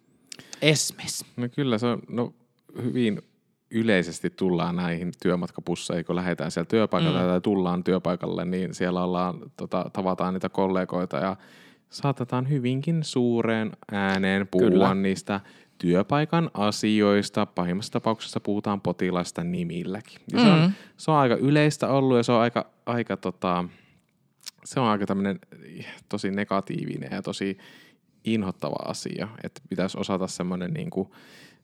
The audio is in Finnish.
Esmes. No kyllä se on no, hyvin yleisesti tullaan näihin työmatkapusseihin, kun lähdetään siellä mm. tai tullaan työpaikalle, niin siellä ollaan tota, tavataan niitä kollegoita ja saatetaan hyvinkin suureen ääneen puhua niistä työpaikan asioista. Pahimmassa tapauksessa puhutaan potilaista nimilläkin. Ja se, on, mm. se on aika yleistä ollut ja se on aika, aika tota, se on aika tämmöinen tosi negatiivinen ja tosi inhottava asia, että pitäisi osata semmoinen niin